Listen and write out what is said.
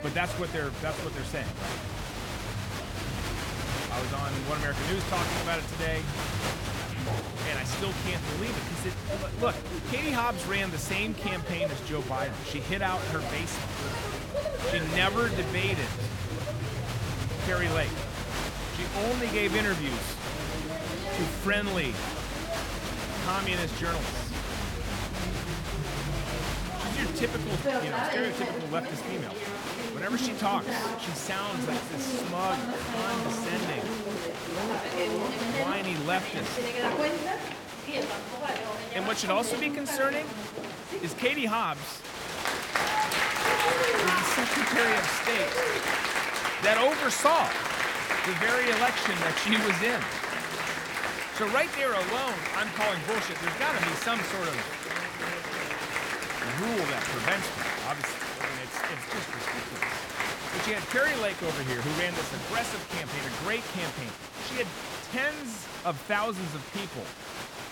but that's what they're that's what they're saying, right? I was on One America News talking about it today, and I still can't believe it because it look. Katie Hobbs ran the same campaign as Joe Biden. She hid out in her basement. She never debated Carrie Lake. She only gave interviews to friendly communist journalists. She's your typical, you know, stereotypical leftist female. Whenever she talks, she sounds like this smug, condescending, whiny leftist. And what should also be concerning is Katie Hobbs was the Secretary of State that oversaw the very election that she was in. So, right there alone, I'm calling bullshit. There's got to be some sort of rule that prevents that obviously i mean it's it's just ridiculous but you had carrie lake over here who ran this aggressive campaign a great campaign she had tens of thousands of people